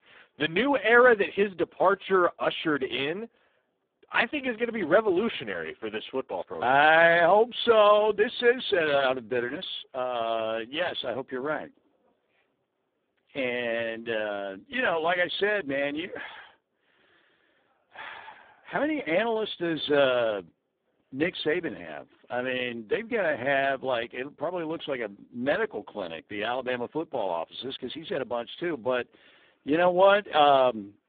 the new era that his departure ushered in, I think, is going to be revolutionary for this football program. I hope so. This is said out of bitterness. Uh, yes, I hope you're right. And uh, you know, like I said, man, you how many analysts does uh, Nick Saban have? I mean, they've got to have like it probably looks like a medical clinic the Alabama football offices because he's had a bunch too. But you know what? Um,